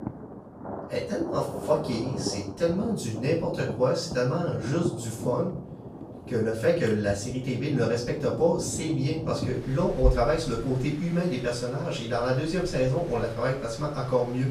est tellement fuckée, c'est tellement du n'importe quoi, c'est tellement juste du fun que le fait que la série TV ne le respecte pas, c'est bien, parce que là, on travaille sur le côté humain des personnages, et dans la deuxième saison, on la travaille pratiquement encore mieux.